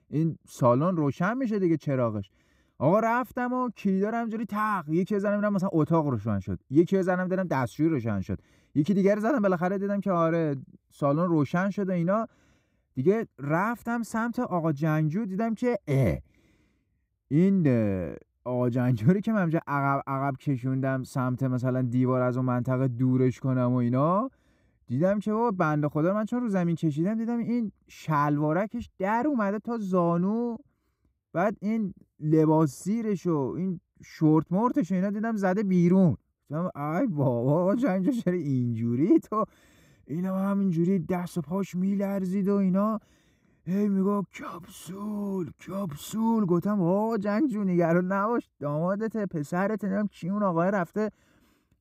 این سالن روشن میشه دیگه چراغش آقا رفتم و کلیدا رو همجوری تق یکی زنم میرم مثلا اتاق روشن شد یکی زنم دیدم روشن شد یکی دیگه زدم بالاخره دیدم که آره سالن روشن شده اینا دیگه رفتم سمت آقا جنجو دیدم که اه. این آقا جنجوری که من جا عقب اقب کشوندم سمت مثلا دیوار از اون منطقه دورش کنم و اینا دیدم که بابا بنده خدا من چون رو زمین کشیدم دیدم این شلوارکش در اومده تا زانو بعد این لباس زیرش و این شورت مورتش و اینا دیدم زده بیرون دیدم ای بابا آقا اینجوری این تو اینا هم اینجوری دست و پاش میلرزید و اینا هی میگو کپسول کپسول گفتم آ جنگ جونی گرون نباش دامادت پسرت نمیدونم کی اون آقای رفته